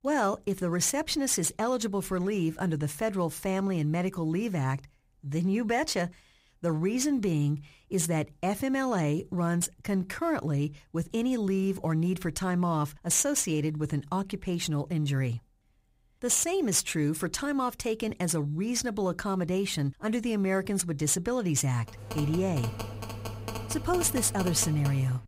Well, if the receptionist is eligible for leave under the Federal Family and Medical Leave Act, then you betcha. The reason being is that FMLA runs concurrently with any leave or need for time off associated with an occupational injury. The same is true for time off taken as a reasonable accommodation under the Americans with Disabilities Act, ADA. Suppose this other scenario.